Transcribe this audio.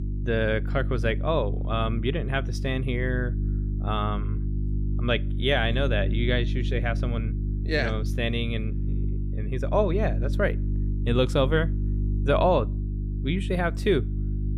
the clerk was like, Oh, um, you didn't have to stand here. Um, I'm like, Yeah, I know that you guys usually have someone, yeah. you know standing. And, and he's, like, Oh, yeah, that's right. He looks over, they're like, all oh, we usually have two.